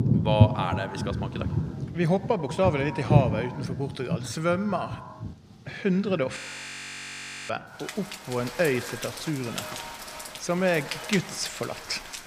hva er det vi skal smake i dag? Vi hopper bokstavelig talt i havet utenfor Portugal. Svømmer 150 havet og opp på en øy som heter Surene. Som er gudsforlatt!